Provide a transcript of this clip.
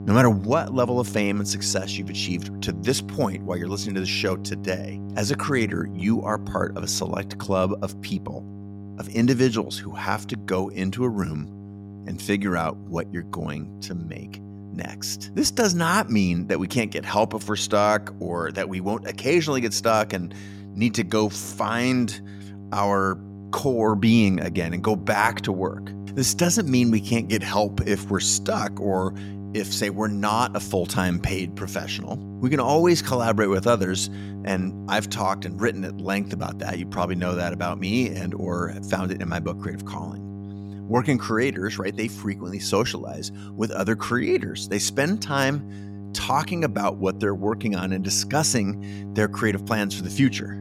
No matter what level of fame and success you've achieved to this point, while you are listening to the show today, as a creator, you are part of a select club of people. Of individuals who have to go into a room and figure out what you're going to make next. This does not mean that we can't get help if we're stuck or that we won't occasionally get stuck and need to go find our core being again and go back to work. This doesn't mean we can't get help if we're stuck or if say we're not a full-time paid professional we can always collaborate with others and i've talked and written at length about that you probably know that about me and or found it in my book creative calling working creators right they frequently socialize with other creators they spend time talking about what they're working on and discussing their creative plans for the future